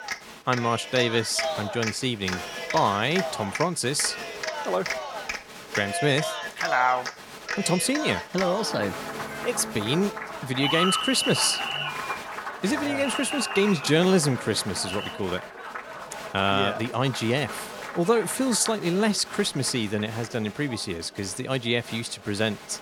I'm Marsh Davis. I'm joined this evening by Tom Francis. Hello. Graham Smith. Hello. And Tom Senior. Hello, also. It's been Video Games Christmas. Is yeah. it Video Games Christmas? Games Journalism Christmas is what we call it. Uh, yeah. The IGF, although it feels slightly less Christmassy than it has done in previous years, because the IGF used to present uh,